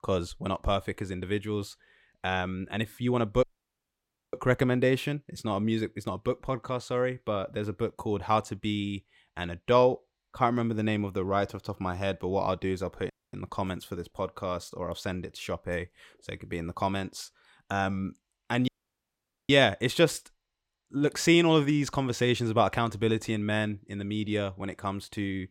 we're not perfect as individuals um, and if you want a book recommendation, it's not a music, it's not a book podcast, sorry, but there's a book called How to Be an Adult. Can't remember the name of the writer off the top of my head, but what I'll do is I'll put it in the comments for this podcast or I'll send it to shoppe so it could be in the comments. Um, and yeah, it's just look, seeing all of these conversations about accountability in men in the media when it comes to